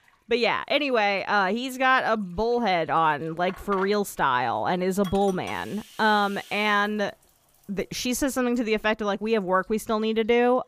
but yeah, anyway, uh, he's got a bull head on like for real style and is a bull man. Um, and th- she says something to the effect of like, We have work we still need to do,